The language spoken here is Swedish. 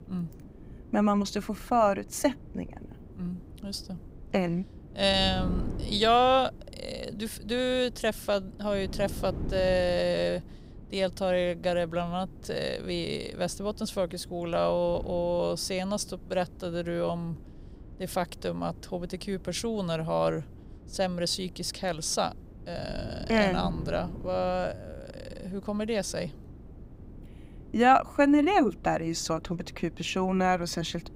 Mm. Men man måste få förutsättningarna. Mm, just det. Äh, Ja, du du träffad, har ju träffat eh, deltagare bland annat vid Västerbottens folkhögskola och, och senast berättade du om det faktum att hbtq-personer har sämre psykisk hälsa eh, mm. än andra. Va, hur kommer det sig? Ja, generellt är det ju så att hbtq-personer, och särskilt